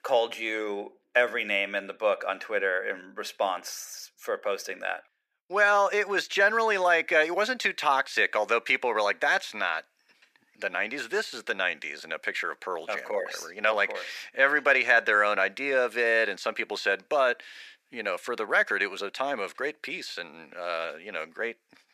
called you? Every name in the book on Twitter in response for posting that? Well, it was generally like, uh, it wasn't too toxic, although people were like, that's not the 90s. This is the 90s in a picture of Pearl Jam of course, or whatever. You know, like course. everybody had their own idea of it. And some people said, but, you know, for the record, it was a time of great peace and, uh, you know, great